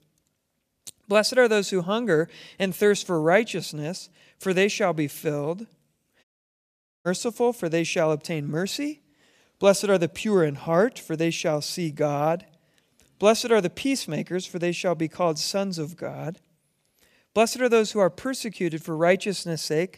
Blessed are those who hunger and thirst for righteousness, for they shall be filled. merciful, for they shall obtain mercy. Blessed are the pure in heart, for they shall see God. Blessed are the peacemakers, for they shall be called sons of God. Blessed are those who are persecuted for righteousness'